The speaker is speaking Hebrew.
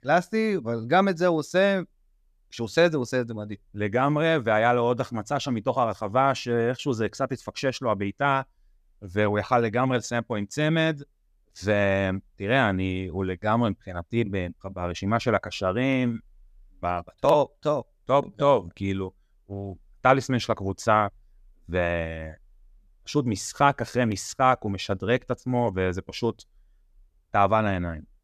אבל גם את זה הוא עושה... כשהוא עושה את זה, הוא עושה את זה מדהים. לגמרי, והיה לו עוד החמצה שם מתוך הרחבה, שאיכשהו זה קצת התפקשש לו, הבעיטה, והוא יכל לגמרי לסיים פה עם צמד, ותראה, אני, הוא לגמרי, מבחינתי, ב... ברשימה של הקשרים, טוב, ב... טוב טוב, טוב, טוב, טוב, טוב, כאילו, הוא טליסמן של הקבוצה, ופשוט משחק אחרי משחק, הוא משדרג את עצמו, וזה פשוט... תאווה לעיניים.